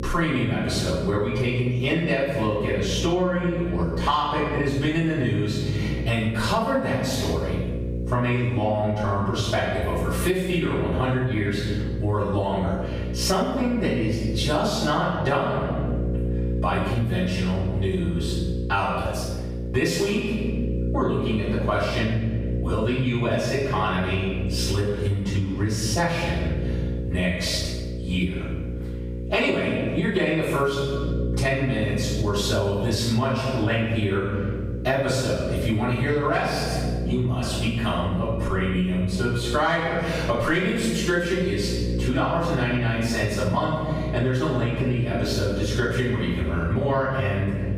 premium episode where we take an in depth look at a story or topic that has been in the news and cover that story from a long term perspective over 50 or 100 years or longer. Something that is just not done by conventional news outlets. This week, we're looking at the question. Will the U.S. economy slip into recession next year? Anyway, you're getting the first 10 minutes or so of this much lengthier episode. If you want to hear the rest, you must become a premium subscriber. A premium subscription is $2.99 a month, and there's a link in the episode description where you can learn more and